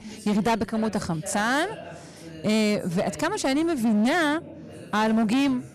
בכמות החמצן. ועד כמה שאני מבינה, האלמוגים